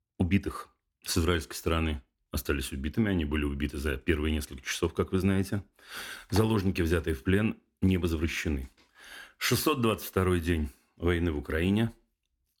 убитых с израильской стороны остались убитыми. Они были убиты за первые несколько часов, как вы знаете. Заложники, взятые в плен, не возвращены. 622 день войны в Украине.